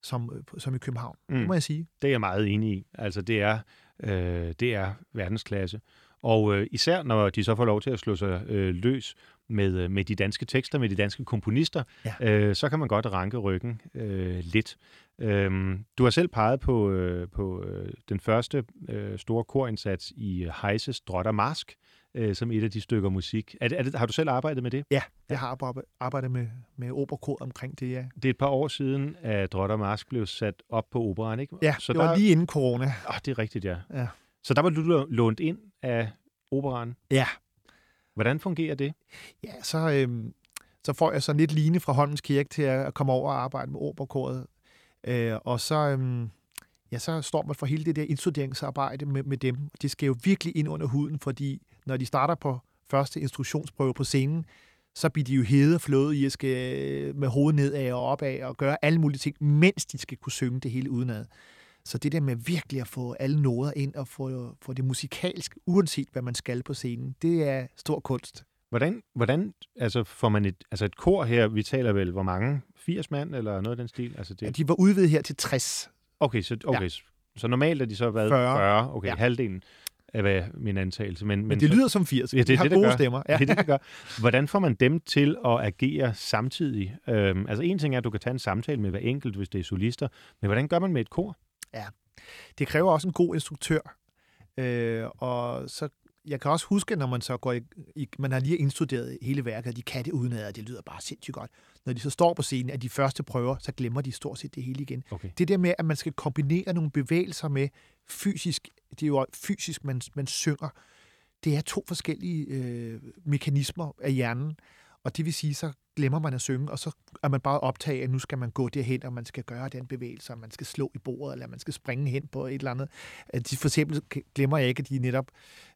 Som, som i København, det mm. må jeg sige. Det er jeg meget enig i, altså det er, øh, det er verdensklasse. Og øh, især når de så får lov til at slå sig øh, løs med, med de danske tekster, med de danske komponister, ja. øh, så kan man godt ranke ryggen øh, lidt. Øh, du har selv peget på, øh, på den første øh, store korindsats i Heises Drottermask, som et af de stykker musik. Er det, er det, har du selv arbejdet med det? Ja, ja. jeg har arbejdet med, med operakod omkring det, ja. Det er et par år siden, at Drott og Mask blev sat op på operan, ikke? Ja, Så det var der... lige inden corona. Ah, oh, det er rigtigt, ja. ja. Så der var du lånt ind af operan? Ja. Hvordan fungerer det? Ja, så, øhm, så får jeg så lidt ligne fra Holmens Kirke til at komme over og arbejde med operakåret. Øh, og så, øhm, ja, så står man for hele det der indstuderingsarbejde med, med dem. Det skal jo virkelig ind under huden, fordi når de starter på første instruktionsprøve på scenen, så bliver de jo hede og fløde i at skal med hovedet nedad og opad og gøre alle mulige ting, mens de skal kunne synge det hele udenad. Så det der med virkelig at få alle noder ind og få, det musikalsk, uanset hvad man skal på scenen, det er stor kunst. Hvordan, hvordan altså får man et, altså et kor her? Vi taler vel, hvor mange? 80 mand eller noget af den stil? Altså det. Ja, de var udvidet her til 60. Okay, så, okay. Ja. så normalt er de så været 40. 40. Okay, ja. halvdelen af min antagelse. Men, men, det, men det lyder så, som 80. Ja, det har gode gør. stemmer. Ja, ja det, det gør. Hvordan får man dem til at agere samtidig? Uh, altså en ting er, at du kan tage en samtale med hver enkelt, hvis det er solister. Men hvordan gør man med et kor? Ja, Det kræver også en god instruktør. Uh, og så... Jeg kan også huske, når man så går i... i man har lige instuderet hele værket, og de kan det uden at det lyder bare sindssygt godt. Når de så står på scenen af de første prøver, så glemmer de stort set det hele igen. Okay. Det der med, at man skal kombinere nogle bevægelser med fysisk... Det er jo fysisk, man, man synger. Det er to forskellige øh, mekanismer af hjernen. Og det vil sige, så glemmer man at synge, og så er man bare optaget at nu skal man gå derhen, og man skal gøre den bevægelse, og man skal slå i bordet, eller man skal springe hen på et eller andet. De for eksempel glemmer jeg ikke, at de er netop